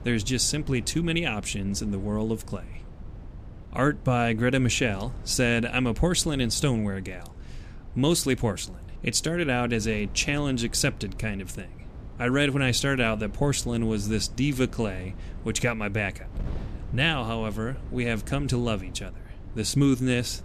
There's just simply too many options in the world of clay. Art by Greta Michelle said, "I'm a porcelain and stoneware gal, mostly porcelain." It started out as a challenge accepted kind of thing. I read when I started out that porcelain was this diva clay, which got my back up. Now, however, we have come to love each other the smoothness